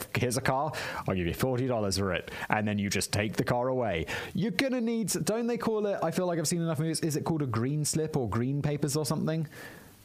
a car. I'll give you $40 for it, and then you just take the car away. You're going to need, don't they call it, I feel like I've seen enough movies, is it called a green slip or green papers or something?